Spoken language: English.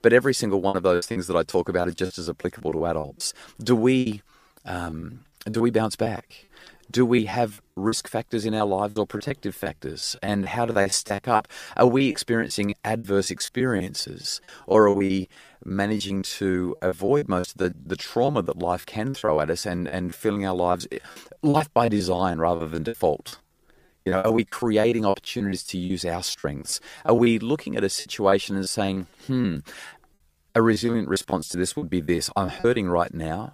but every single one of those things that I talk about are just as applicable to adults. Do we um, do we bounce back? Do we have risk factors in our lives or protective factors? And how do they stack up? Are we experiencing adverse experiences or are we managing to avoid most of the, the trauma that life can throw at us and, and filling our lives? Life by design rather than default. You know, are we creating opportunities to use our strengths? Are we looking at a situation and saying, hmm, a resilient response to this would be this I'm hurting right now